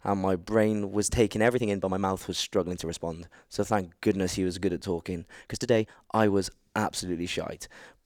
And my brain was taking everything in, but my mouth was struggling to respond. So thank goodness he was good at talking. Because today, I was absolutely shite.